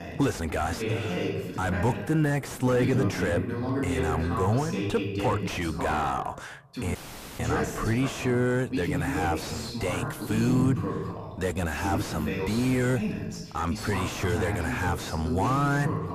listen, guys, I booked the next leg of the trip and I'm going to Portugal. And I'm pretty sure they're going to have some dank food. They're going to have some beer. I'm pretty sure they're going to have some wine.